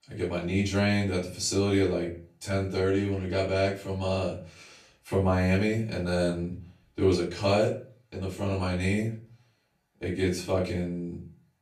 I get my knee drained at the facility at like 10:30 when we got back from. Uh, from Miami, and then there was a cut in the front of my knee. It gets fucking